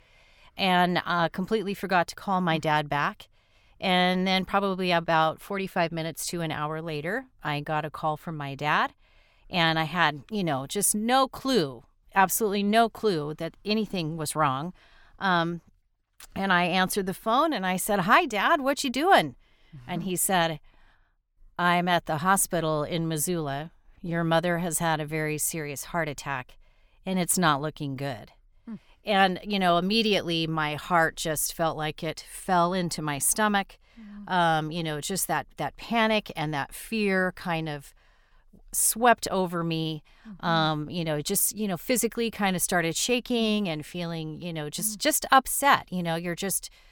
and uh, completely forgot to call my dad back. And then probably about 45 minutes to an hour later, I got a call from my dad, and I had, you know, just no clue, absolutely no clue that anything was wrong. Um, and I answered the phone, and I said, "Hi, Dad. what you doing?" Mm-hmm. And he said, "I'm at the hospital in Missoula. Your mother has had a very serious heart attack, and it's not looking good." And you know, immediately my heart just felt like it fell into my stomach. Mm-hmm. Um, you know, just that, that panic and that fear kind of swept over me. Mm-hmm. Um, you know, just you know, physically kind of started shaking and feeling you know just, mm-hmm. just upset. You know, you're just